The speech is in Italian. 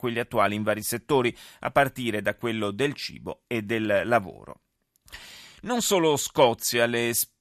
attuali in vari settori a partire da quello del cibo e del lavoro. Non solo Scozia, le